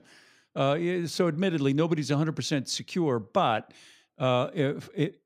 uh, so admittedly nobody's 100% secure but uh, if, it,